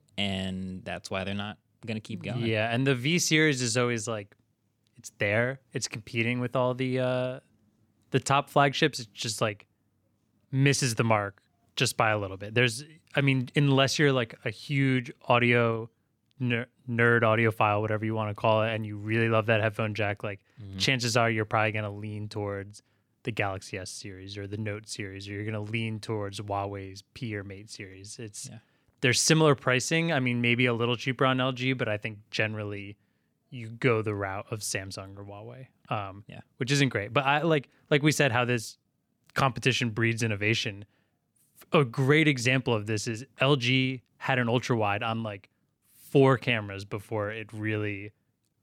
and that's why they're not gonna keep going yeah and the v series is always like it's there it's competing with all the uh the top flagships it's just like misses the mark just by a little bit there's i mean unless you're like a huge audio ner- nerd audiophile whatever you want to call it and you really love that headphone jack like mm-hmm. chances are you're probably going to lean towards the galaxy s series or the note series or you're going to lean towards Huawei's p or mate series it's yeah. there's similar pricing i mean maybe a little cheaper on lg but i think generally you go the route of samsung or Huawei um yeah. which isn't great but i like like we said how this Competition breeds innovation. A great example of this is LG had an ultra wide on like four cameras before it really